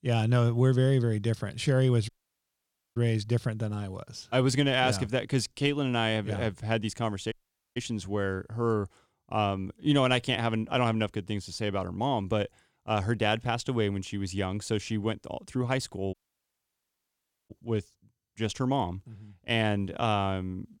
yeah no we're very very different sherry was raised different than i was i was going to ask yeah. if that because caitlin and i have, yeah. have had these conversations where her um, you know and i can't have an i don't have enough good things to say about her mom but uh, her dad passed away when she was young so she went th- through high school with just her mom mm-hmm. and um,